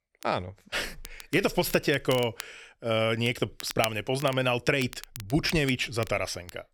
áno. Je to v podstate ako uh, niekto správne poznamenal, trade Bučnevič za Tarasenka.